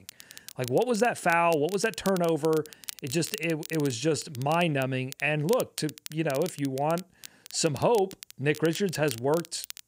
Like, what was that foul? What was that turnover? It just it, it was just mind numbing and look to you know if you want some hope Nick Richards has worked